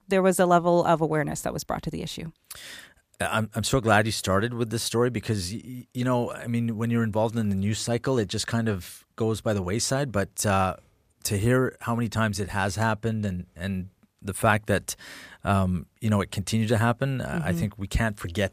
there was a level of awareness that was brought to the issue. I'm I'm so glad you started with this story because you know I mean when you're involved in the news cycle it just kind of goes by the wayside but uh, to hear how many times it has happened and and the fact that um, you know it continues to happen mm-hmm. I think we can't